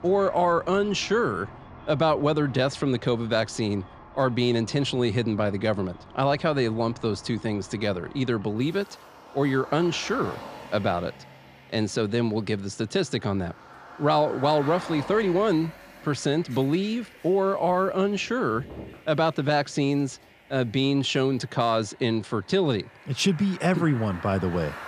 or are unsure about whether deaths from the covid vaccine are being intentionally hidden by the government i like how they lump those two things together either believe it or you're unsure about it and so then we'll give the statistic on that while, while roughly 31 percent believe or are unsure about the vaccines uh, being shown to cause infertility it should be everyone by the way